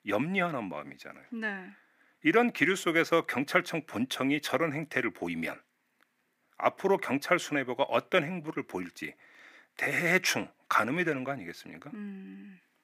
염려하는 마음이잖아요. 네. 이런 기류 속에서 경찰청 본청이 저런 행태를 보이면 앞으로 경찰 수뇌부가 어떤 행보를 보일지 대충 가늠이 되는 거 아니겠습니까?